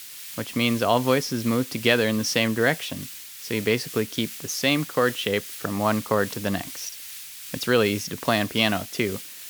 which means all voices move together in the same direction. So, you basically keep the same chord shape from one chord to the next. It's really easy to play on piano, too,